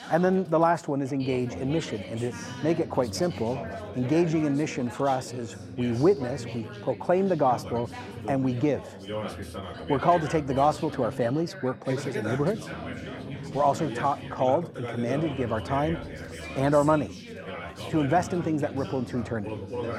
And then the last one is engage in mission. And to make it quite simple, engaging in mission for us is we witness, we proclaim the gospel, and we give. We're called to take the gospel to our families, workplaces, and neighborhoods. We're also taught, called and commanded to give our time and our money. To invest in things that ripple into eternity.